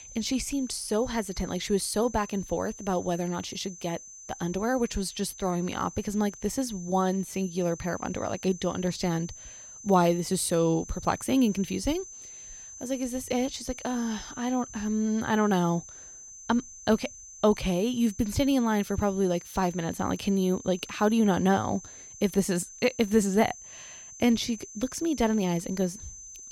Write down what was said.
And she seemed so hesitant. Like she was so back and forth about whether or not she should get the underwear, which was just throwing me off because I'm like, this is one singular pair of underwear. Like I don't understand why this is so perplexing and confusing. I was like, is this it? She's like, uh, I don't um I don't know. Um okay, okay. You've been standing in line for probably like five minutes now. Like, can you like, how do you not know if this is if this is it? And she looks me dead in the eyes and goes,